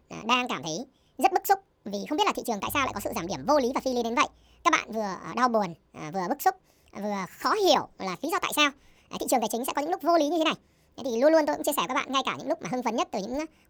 đang cảm thấy rất bức xúc vì không biết là thị trường tại sao lại có sự giảm điểm vô lý và phi lý đến vậy các bạn vừa đau buồn vừa bức xúc vừa khó hiểu là lý do tại sao thị trường tài chính sẽ có những lúc vô lý như thế này thì luôn luôn tôi cũng chia sẻ với các bạn ngay cả những lúc mà hưng phấn nhất từ những